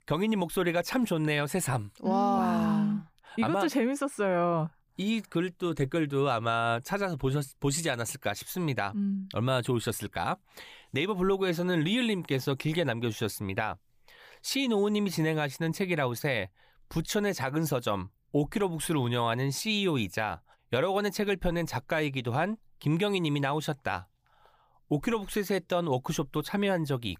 경희님 목소리가 참 좋네요 새삼 음. 와. 와. 이것도 재밌었어요 이 글도 댓글도 아마 찾아서 보셨, 보시지 않았을까 싶습니다 음. 얼마나 좋으셨을까 네이버 블로그에서는 리을님께서 길게 남겨주셨습니다 C. 노우님이 진행하시는 책이라우세 부천의 작은 서점 오키로북스를 운영하는 CEO이자 여러 권의 책을 펴낸 작가이기도 한 김경희님이 나오셨다. 오키로북스에서 했던 워크숍도 참여한 적이